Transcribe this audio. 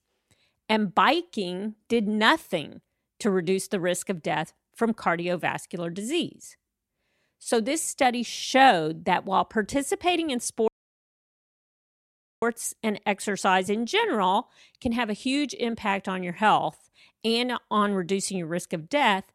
And biking did nothing to reduce the risk of death from cardiovascular disease. So, this study showed that while participating in sports and exercise in general can have a huge impact on your health and on reducing your risk of death,